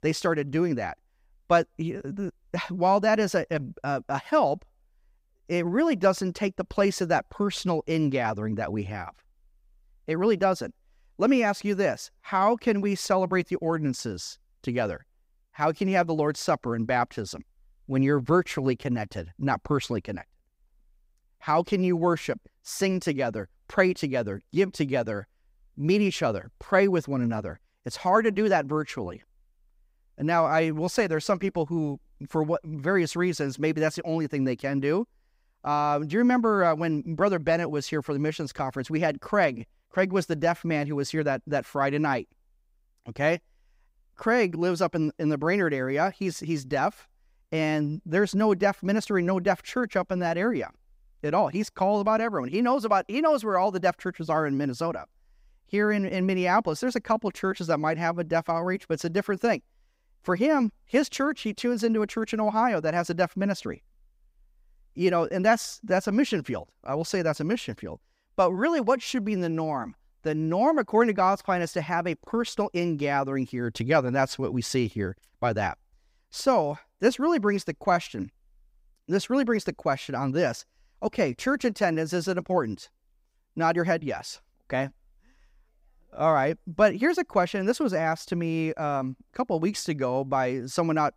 they started doing that. But you know, the, while that is a, a, a help, it really doesn't take the place of that personal in-gathering that we have. It really doesn't. Let me ask you this. How can we celebrate the ordinances together? How can you have the Lord's Supper and Baptism? when you're virtually connected not personally connected how can you worship sing together pray together give together meet each other pray with one another it's hard to do that virtually and now i will say there's some people who for what various reasons maybe that's the only thing they can do uh, do you remember uh, when brother bennett was here for the missions conference we had craig craig was the deaf man who was here that that friday night okay craig lives up in in the brainerd area he's he's deaf and there's no deaf ministry, no deaf church up in that area, at all. He's called about everyone. He knows about he knows where all the deaf churches are in Minnesota, here in, in Minneapolis. There's a couple of churches that might have a deaf outreach, but it's a different thing. For him, his church he tunes into a church in Ohio that has a deaf ministry. You know, and that's that's a mission field. I will say that's a mission field. But really, what should be in the norm? The norm, according to God's plan, is to have a personal in gathering here together. And That's what we see here by that. So. This really brings the question. This really brings the question on this. Okay, church attendance, is it important? Nod your head, yes. Okay. All right. But here's a question. This was asked to me um, a couple of weeks ago by someone not,